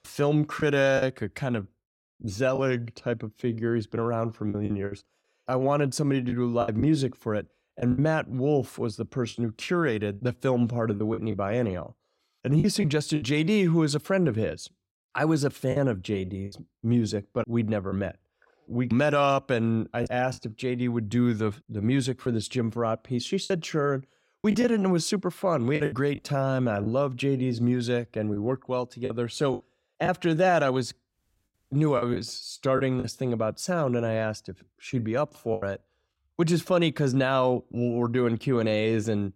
film critic, a kind of zealot type of figure. He's been around for a million years. I wanted somebody to do live music for it. And Matt Wolf was the person who curated the film part of the Whitney Biennial, and he suggested JD, who was a friend of his. I was a fan of JD's music, but we'd never met. We met up, and I asked if JD would do the, the music for this Jim Ferrat piece. She said sure. We did it, and it was super fun. We had a great time. I love JD's music, and we worked well together. So after that, I was knew I was starting this thing about sound, and I asked if she'd be up for it. Which is funny because now we're doing Q&As and